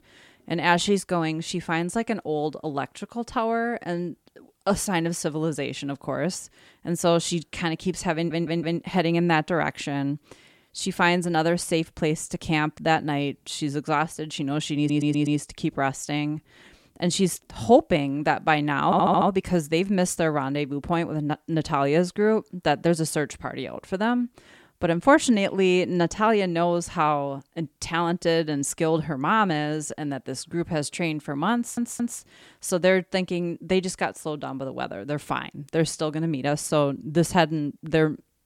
And as she's going, she finds like an old electrical tower and a sign of civilization, of course. And so she kind of keeps having heading in that direction. She finds another safe place to camp that night. She's exhausted. She knows she needs to keep resting, and she's hoping that by now, because they've missed their rendezvous point with Natalia's group, that there's a search party out for them but unfortunately, natalia knows how talented and skilled her mom is and that this group has trained for months. so they're thinking, they just got slowed down by the weather. they're fine. they're still going to meet us. so this hadn't,